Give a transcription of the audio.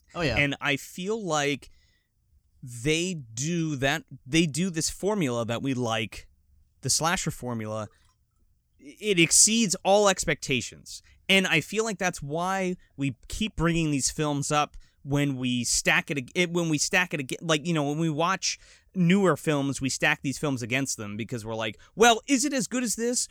Oh yeah. And I feel like they do that. They do this formula that we like, the slasher formula. It exceeds all expectations. And I feel like that's why we keep bringing these films up when we stack it when we stack it again, like you know when we watch newer films we stack these films against them because we're like well is it as good as this